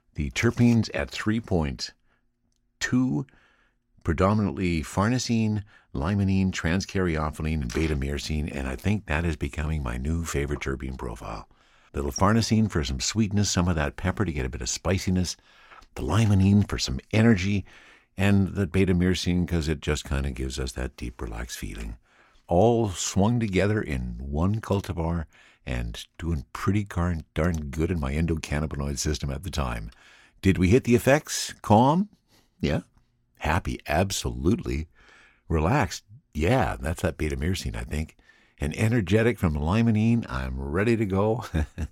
The terpenes at 3.2, predominantly Farnesine, limonene, transcaryophylline, and beta myrcene. And I think that is becoming my new favorite terpene profile. A little Farnesine for some sweetness, some of that pepper to get a bit of spiciness. The limonene for some energy, and the beta myrcene because it just kind of gives us that deep, relaxed feeling. All swung together in one cultivar. And doing pretty darn good in my endocannabinoid system at the time. Did we hit the effects? Calm? Yeah. Happy? Absolutely. Relaxed? Yeah, that's that beta myrcene, I think. And energetic from limonene? I'm ready to go.